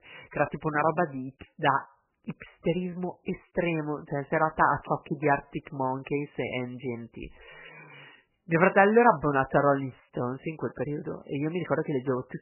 che era tipo una roba di, da ipsterismo estremo, cioè serata a ciocchi di Arctic Monkeys e NGMT. Mio fratello era abbonato a Rolling Stones in quel periodo e io mi ricordo che leggevo